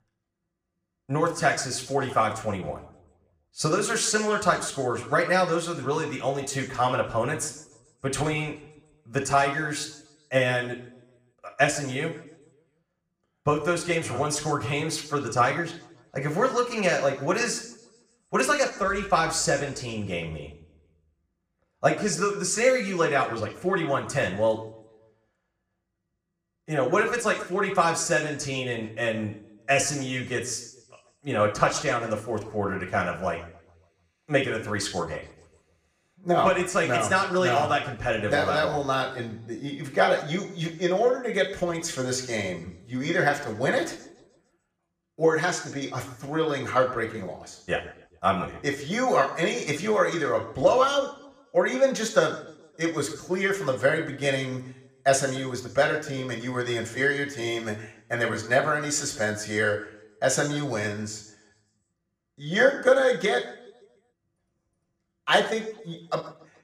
north texas 45-21 so those are similar type scores. Right now, those are the, really the only two common opponents between the Tigers and SMU. Both those games uh-huh. were one score games for the Tigers. Like if we're looking at like what is what does like a 35-17 game mean? Like, cause the the scenario you laid out was like 41-10. Well, you know, what if it's like 45-17 and and SMU gets you know, a touchdown in the fourth quarter to kind of like make it a three score game. No. But it's like, no, it's not really no. all that competitive. That, about that will one. not, In you've got to, you, you, in order to get points for this game, you either have to win it or it has to be a thrilling, heartbreaking loss. Yeah, I'm with you. If you are any, if you are either a blowout or even just a, it was clear from the very beginning, SMU was the better team and you were the inferior team and there was never any suspense here. SMU wins. You're gonna get. I think a,